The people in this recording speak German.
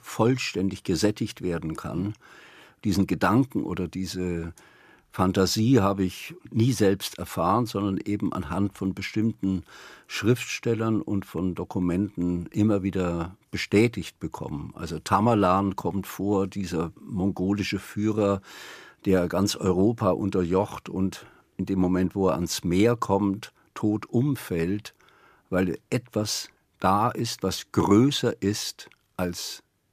vollständig gesättigt werden kann. Diesen Gedanken oder diese Fantasie habe ich nie selbst erfahren, sondern eben anhand von bestimmten Schriftstellern und von Dokumenten immer wieder bestätigt bekommen. Also Tamerlan kommt vor, dieser mongolische Führer, der ganz Europa unterjocht und in dem Moment, wo er ans Meer kommt, tot umfällt, weil etwas da ist, was größer ist als